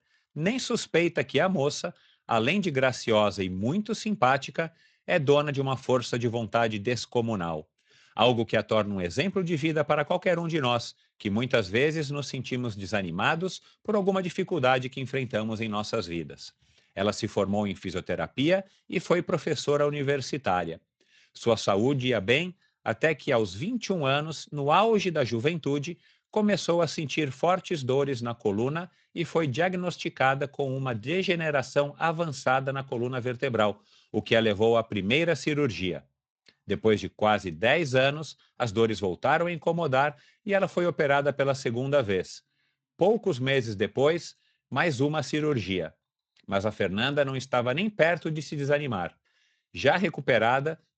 nem suspeita que a moça, além de graciosa e muito simpática, é dona de uma força de vontade descomunal. Algo que a torna um exemplo de vida para qualquer um de nós que muitas vezes nos sentimos desanimados por alguma dificuldade que enfrentamos em nossas vidas. Ela se formou em fisioterapia e foi professora universitária. Sua saúde ia bem até que, aos 21 anos, no auge da juventude, começou a sentir fortes dores na coluna e foi diagnosticada com uma degeneração avançada na coluna vertebral, o que a levou à primeira cirurgia. Depois de quase 10 anos, as dores voltaram a incomodar e ela foi operada pela segunda vez. Poucos meses depois, mais uma cirurgia. Mas a Fernanda não estava nem perto de se desanimar. Já recuperada,